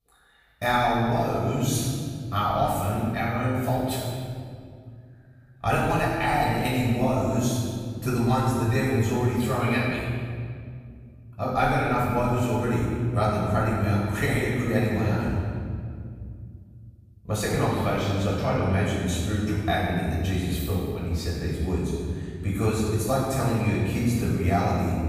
Our woes are often our own fault. I don't want to add any woes to the ones the devil's already throwing at me. I've got enough woes already. Rather than creating my own, my second observation is I try to imagine the spiritual agony that Jesus felt when he said these words, because it's like telling your kids the reality